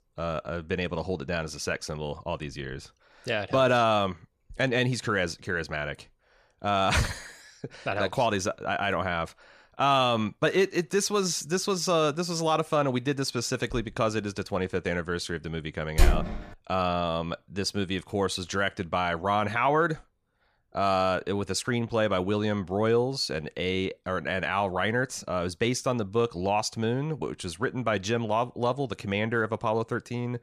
uh, been able to hold it down as a sex symbol all these years. Yeah. But helps. um, and and he's chariz- charismatic. Uh, that that qualities I, I don't have. Um but it it this was this was uh this was a lot of fun and we did this specifically because it is the 25th anniversary of the movie coming out. Um this movie of course was directed by Ron Howard uh with a screenplay by William Broyles and A or and Al Reinert. Uh, it was based on the book Lost Moon which was written by Jim Lovell, the commander of Apollo 13 uh